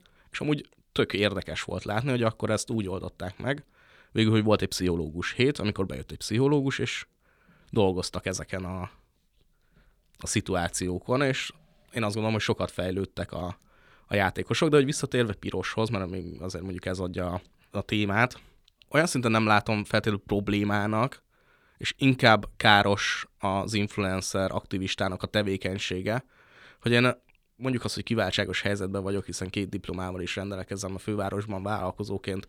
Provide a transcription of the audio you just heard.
és amúgy tök érdekes volt látni, hogy akkor ezt úgy oldották meg. Végül, hogy volt egy pszichológus hét, amikor bejött egy pszichológus, és dolgoztak ezeken a, a szituációkon, és én azt gondolom, hogy sokat fejlődtek a a játékosok, de hogy visszatérve piroshoz, mert azért mondjuk ez adja a témát, olyan szinten nem látom feltétlenül problémának, és inkább káros az influencer aktivistának a tevékenysége, hogy én mondjuk azt, hogy kiváltságos helyzetben vagyok, hiszen két diplomával is rendelkezem a fővárosban vállalkozóként